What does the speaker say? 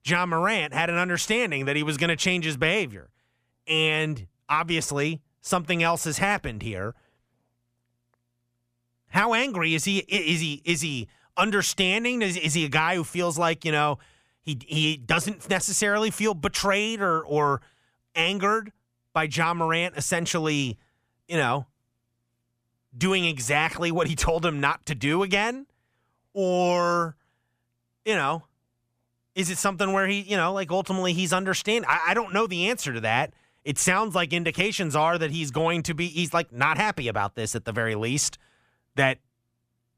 John Morant, had an understanding that he was going to change his behavior. And obviously, something else has happened here. How angry is he? is he? Is he is he understanding? Is is he a guy who feels like you know he he doesn't necessarily feel betrayed or or angered by John Morant essentially you know doing exactly what he told him not to do again or you know is it something where he you know like ultimately he's understanding? I don't know the answer to that. It sounds like indications are that he's going to be he's like not happy about this at the very least that